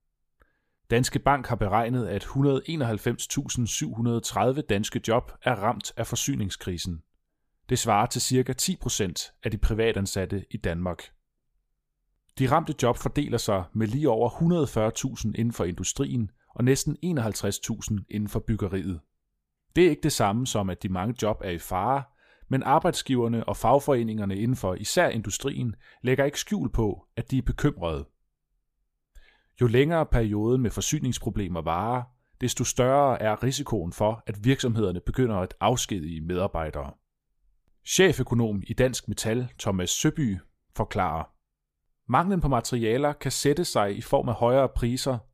Danske Bank har beregnet, at 191.730 danske job er ramt af forsyningskrisen. Det svarer til ca. 10% af de privatansatte i Danmark. De ramte job fordeler sig med lige over 140.000 inden for industrien og næsten 51.000 inden for byggeriet. Det er ikke det samme som, at de mange job er i fare, men arbejdsgiverne og fagforeningerne inden for især industrien lægger ikke skjul på, at de er bekymrede. Jo længere perioden med forsyningsproblemer varer, desto større er risikoen for, at virksomhederne begynder at afskedige medarbejdere. Cheføkonom i Dansk Metal, Thomas Søby, forklarer, Manglen på materialer kan sætte sig i form af højere priser,